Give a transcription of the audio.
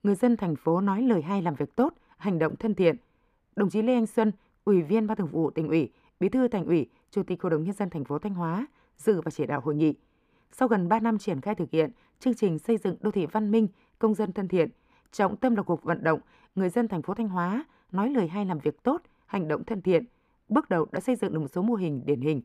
người dân thành phố nói lời hay làm việc tốt, hành động thân thiện. Đồng chí Lê Anh Xuân, Ủy viên Ban Thường vụ Tỉnh ủy, Bí thư Thành ủy, Chủ tịch Hội đồng nhân dân thành phố Thanh Hóa dự và chỉ đạo hội nghị sau gần 3 năm triển khai thực hiện chương trình xây dựng đô thị văn minh, công dân thân thiện, trọng tâm là cuộc vận động người dân thành phố Thanh Hóa nói lời hay làm việc tốt, hành động thân thiện, bước đầu đã xây dựng được một số mô hình điển hình,